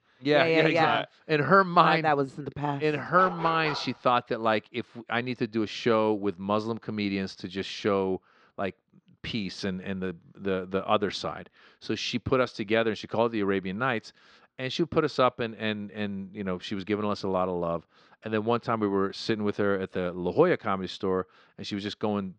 Yeah, yeah, yeah, yeah, exactly. yeah. In her mind, that was in the past. In her mind, she thought that like if I need to do a show with Muslim comedians to just show like. Peace and and the, the the other side. So she put us together and she called the Arabian Nights, and she would put us up and and and you know she was giving us a lot of love. And then one time we were sitting with her at the La Jolla Comedy Store, and she was just going